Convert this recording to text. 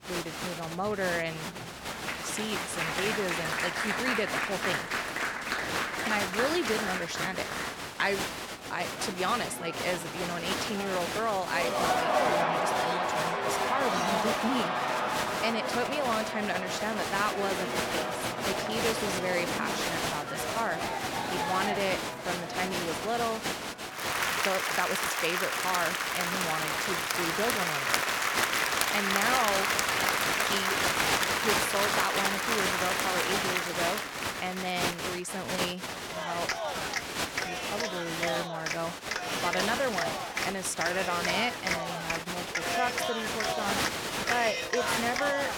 read you know motor and seats and gauges and like he redid the whole thing and i really didn't understand it i i to be honest like as you know an 18 year old girl i felt like he wanted to spend more time with this car than he did me and it took me a long time to understand that that wasn't the case like he just was very passionate about this car he'd wanted it from the time he was little the, that was his favorite car and he wanted to rebuild one one day and now he he'd sold that one a few years ago probably eight years ago and then recently about geez probably a year or more ago bought another one and has started on it and then he has multiple trucks that he's worked on but it's never